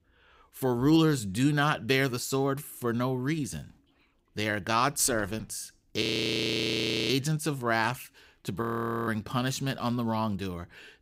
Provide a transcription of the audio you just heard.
For rulers do not bear the sword for no reason. They are God's servants, agents of wrath to bring punishment on the wrongdoer.